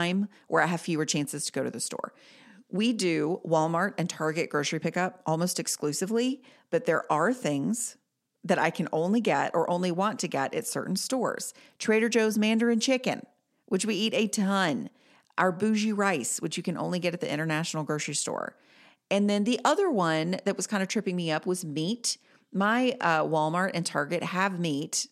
where I have fewer chances to go to the store. We do Walmart and Target grocery pickup almost exclusively, but there are things that I can only get or only want to get at certain stores Trader Joe's Mandarin chicken, which we eat a ton, our bougie rice, which you can only get at the international grocery store. And then the other one that was kind of tripping me up was meat. My uh, Walmart and Target have meat.